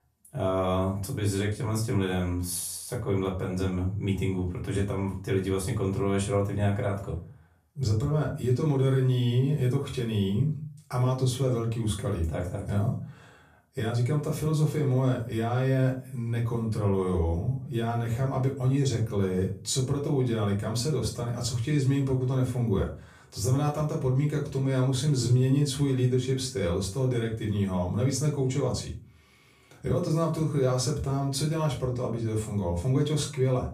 Co bys řekl s těm lidem, s takovým penzem meetingu, protože tam ty lidi vlastně kontroluješ relativně krátko? Zaprvé, je to moderní, je to chtěný a má to své velké úskaly. Tak, tak. Jo? tak. Já říkám, ta filozofie moje, já je nekontroluju, já nechám, aby oni řekli, co pro to udělali, kam se dostane a co chtějí změnit, pokud to nefunguje. To znamená, tam ta podmínka k tomu, já musím změnit svůj leadership styl z toho direktivního, mnohem víc nekoučovací. Jo, to znám, tu já se ptám, co děláš pro to, aby tě to fungovalo. Funguje, funguje tě to skvěle.